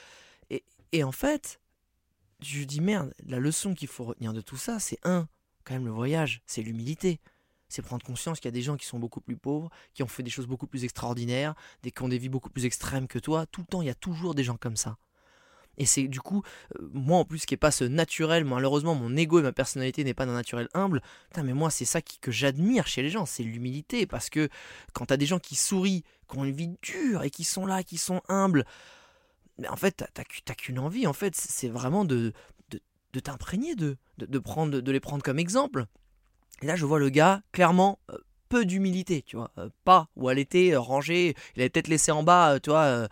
et en fait je dis merde, la leçon qu'il faut retenir de tout ça, c'est un, quand même le voyage, c'est l'humilité. C'est prendre conscience qu'il y a des gens qui sont beaucoup plus pauvres, qui ont fait des choses beaucoup plus extraordinaires, qui ont des vies beaucoup plus extrêmes que toi. Tout le temps, il y a toujours des gens comme ça. Et c'est du coup, euh, moi en plus, qui n'ai pas ce naturel, malheureusement, mon ego et ma personnalité n'est pas d'un naturel humble. Mais moi, c'est ça qui, que j'admire chez les gens, c'est l'humilité. Parce que quand tu as des gens qui sourient, qui ont une vie dure et qui sont là, qui sont humbles mais en fait t'as, t'as, t'as qu'une envie en fait c'est vraiment de de, de t'imprégner de, de, de prendre de les prendre comme exemple Et là je vois le gars clairement peu d'humilité tu vois pas où elle était rangée il a la peut-être laissé en bas tu vois